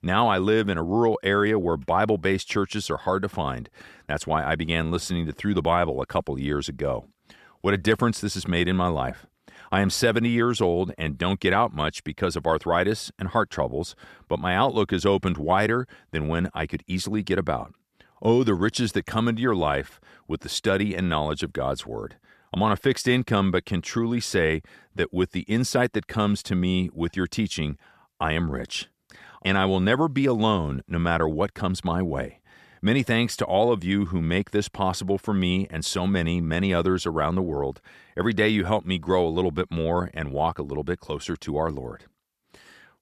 now i live in a rural area where bible based churches are hard to find that's why i began listening to through the bible a couple of years ago what a difference this has made in my life i am 70 years old and don't get out much because of arthritis and heart troubles but my outlook has opened wider than when i could easily get about Oh, the riches that come into your life with the study and knowledge of God's Word. I'm on a fixed income, but can truly say that with the insight that comes to me with your teaching, I am rich. And I will never be alone no matter what comes my way. Many thanks to all of you who make this possible for me and so many, many others around the world. Every day you help me grow a little bit more and walk a little bit closer to our Lord.